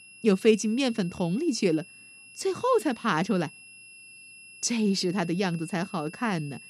又飞进面粉桶里去了，最后才爬出来。这时它的样子才好看呢